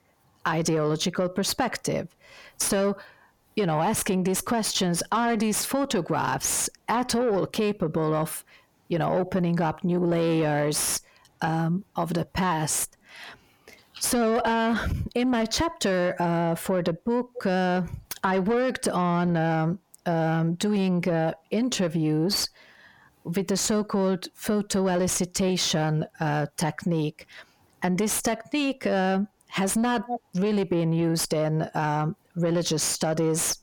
Ideological perspective. So, you know, asking these questions are these photographs at all capable of, you know, opening up new layers um, of the past? So, uh, in my chapter uh, for the book, uh, I worked on um, um, doing uh, interviews with the so called photo elicitation uh, technique. And this technique, uh, has not really been used in um, religious studies